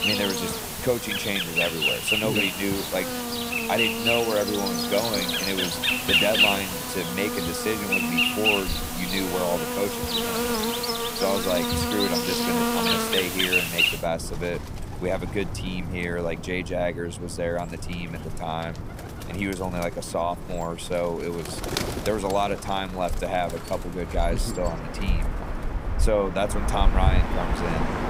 I mean there was just coaching changes everywhere so nobody yeah. knew like I didn't know where everyone was going and it was the deadline to make a decision was before you knew where all the coaches were going so I was like screw it I'm just going to I'm going to stay here and make the best of it we have a good team here like Jay Jaggers was there on the team at the time and he was only like a sophomore so it was there was a lot of time left to have a couple good guys mm-hmm. still on the team, so that's when Tom Ryan comes in,